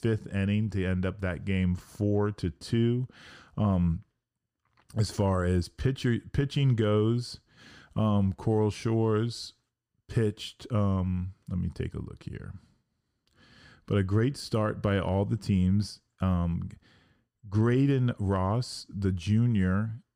fifth inning to end up that game 4 to 2 as far as pitcher, pitching goes, um, Coral Shores pitched, um, let me take a look here, but a great start by all the teams. Um, Graydon Ross, the junior,